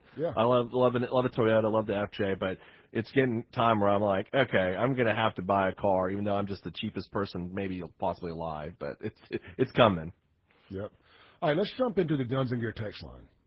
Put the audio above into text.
Yeah. I love it. Love, love a Toyota, love the FJ, but it's getting time where I'm like, okay, I'm going to have to buy a car, even though I'm just the cheapest person, maybe possibly alive, but it's, it's coming. Yep. All right, let's jump into the guns and gear text line.